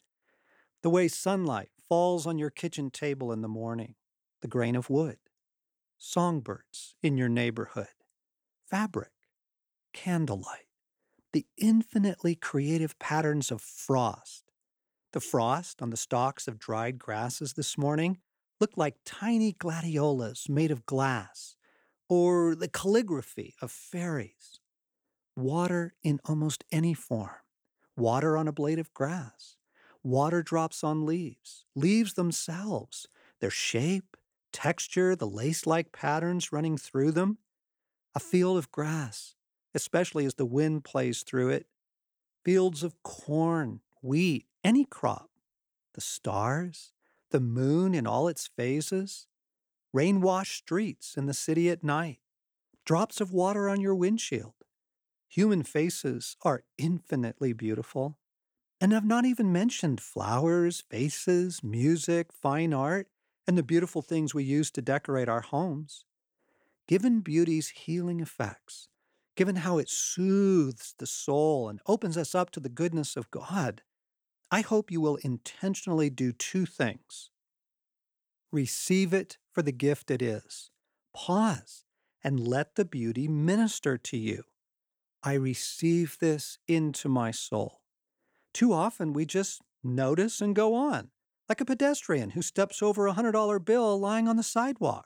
The way sunlight falls on your kitchen table in the morning. The grain of wood. Songbirds in your neighborhood. Fabric, candlelight, the infinitely creative patterns of frost. The frost on the stalks of dried grasses this morning looked like tiny gladiolas made of glass, or the calligraphy of fairies. Water in almost any form, water on a blade of grass, water drops on leaves, leaves themselves, their shape, texture, the lace like patterns running through them. A field of grass, especially as the wind plays through it, fields of corn, wheat, any crop, the stars, the moon in all its phases, rain washed streets in the city at night, drops of water on your windshield. Human faces are infinitely beautiful. And I've not even mentioned flowers, faces, music, fine art, and the beautiful things we use to decorate our homes. Given beauty's healing effects, given how it soothes the soul and opens us up to the goodness of God, I hope you will intentionally do two things. Receive it for the gift it is. Pause and let the beauty minister to you. I receive this into my soul. Too often, we just notice and go on, like a pedestrian who steps over a $100 bill lying on the